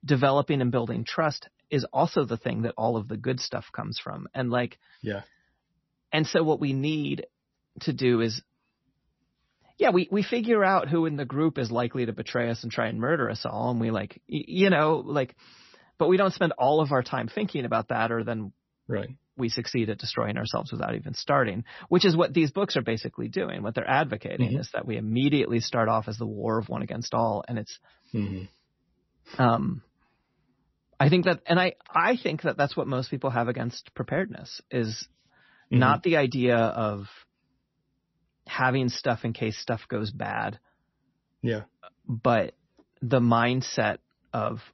developing and building trust is also the thing that all of the good stuff comes from. And like yeah, and so what we need to do is yeah we, we figure out who in the group is likely to betray us and try and murder us all and we like y- you know like but we don't spend all of our time thinking about that or then right. we, we succeed at destroying ourselves without even starting which is what these books are basically doing what they're advocating mm-hmm. is that we immediately start off as the war of one against all and it's mm-hmm. um, i think that and i i think that that's what most people have against preparedness is mm-hmm. not the idea of Having stuff in case stuff goes bad. Yeah. But the mindset of,